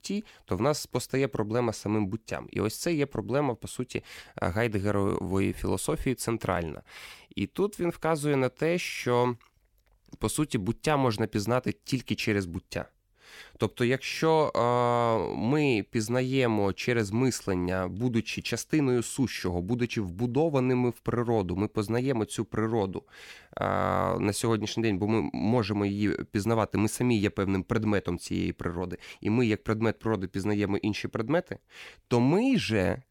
то в нас постає проблема самим буттям, і ось це є проблема, по суті, Гайдегерової філософії центральна. І тут він вказує на те, що по суті буття можна пізнати тільки через буття. Тобто, якщо а, ми пізнаємо через мислення, будучи частиною сущого, будучи вбудованими в природу, ми познаємо цю природу а, на сьогоднішній день, бо ми можемо її пізнавати, ми самі є певним предметом цієї природи, і ми, як предмет природи, пізнаємо інші предмети, то ми ж,